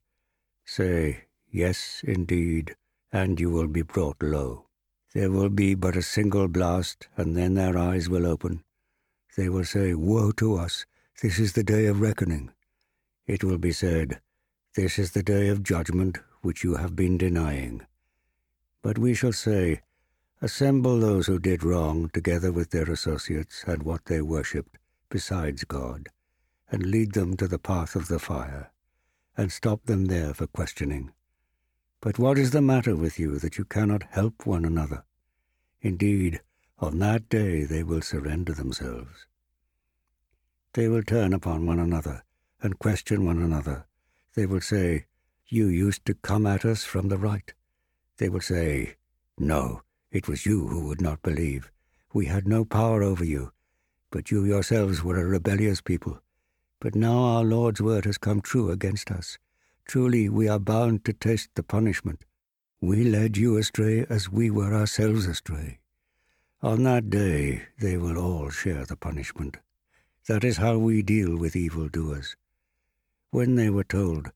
Say, Yes, indeed, and you will be brought low. There will be but a single blast, and then their eyes will open. They will say, "Woe to us, this is the day of reckoning." It will be said, "This is the day of judgment which you have been denying." But we shall say, "Assemble those who did wrong together with their associates and what they worshipped besides God, and lead them to the path of the fire, and stop them there for questioning. But what is the matter with you that you cannot help one another? Indeed, on that day they will surrender themselves. They will turn upon one another and question one another. They will say, You used to come at us from the right. They will say, No, it was you who would not believe. We had no power over you, but you yourselves were a rebellious people. But now our Lord's word has come true against us truly we are bound to taste the punishment we led you astray as we were ourselves astray on that day they will all share the punishment that is how we deal with evil doers. when they were told